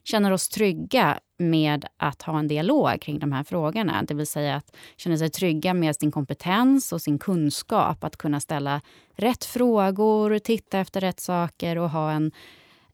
känner oss trygga med att ha en dialog kring de här frågorna. Det vill säga att känna sig trygga med sin kompetens och sin kunskap, att kunna ställa rätt frågor, titta efter rätt saker och ha en